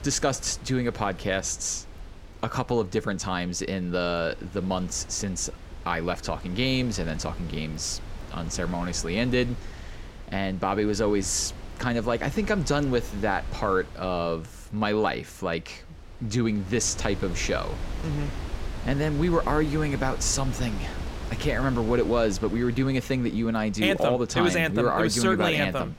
discussed doing a podcast a couple of different times in the, the months since I left Talking Games and then Talking Games unceremoniously ended. And Bobby was always kind of like, I think I'm done with that part of my life, like doing this type of show. Mm-hmm. And then we were arguing about something. I can't remember what it was, but we were doing a thing that you and I do Anthem. all the time. It was Anthem. We were it arguing was about Anthem. Anthem.